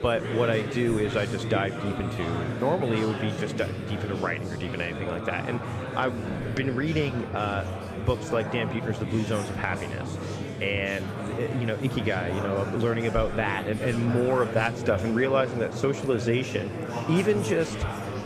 But what I do is I just dive deep into. Normally it would be just deep into writing or deep into anything like that. And I've been reading uh, books like Dan Buettner's The Blue Zones of Happiness, and you know Icky Guy, you know learning about that and and more of that stuff, and realizing that socialization, even just.